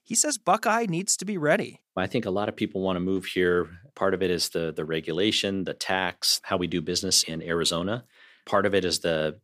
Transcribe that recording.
He says Buckeye needs to be ready. I think a lot of people want to move here. Part of it is the, the regulation, the tax, how we do business in Arizona. Part of it is the,